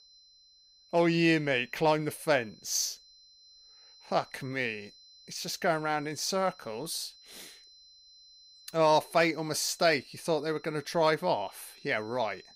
Oh, you, yeah, mate, climb the fence. Fuck me, it's just going around in circles. Oh, fatal mistake! You thought they were going to drive off? Yeah, right.